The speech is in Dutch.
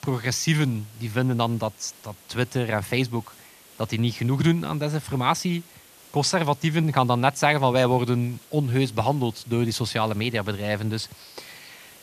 progressieven die vinden dan dat, dat Twitter en Facebook. dat die niet genoeg doen aan desinformatie. Conservatieven gaan dan net zeggen: van wij worden onheus behandeld door die sociale mediabedrijven. Dus